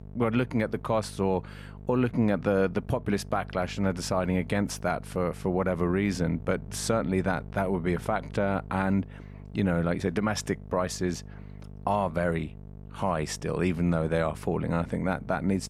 uh, are are looking at the costs or or looking at the the populist backlash and are deciding against that for, for whatever reason. But certainly that that would be a factor, and you know, like you said, domestic prices are very high still even though they are falling i think that that needs